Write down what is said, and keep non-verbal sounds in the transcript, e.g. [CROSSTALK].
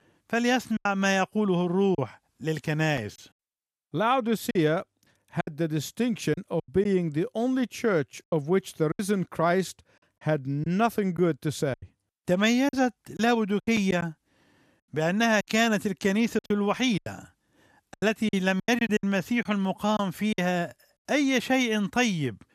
فليسمع ما يقوله الروح للكنائس لاودوسيا [APPLAUSE] Had the distinction of being the only church of which the risen Christ had nothing good to say.